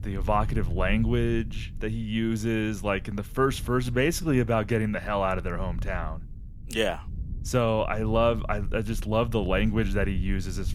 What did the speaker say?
the evocative language that he uses, like in the first verse basically about getting the hell out of their hometown. Yeah. So I love I I just love the language that he uses as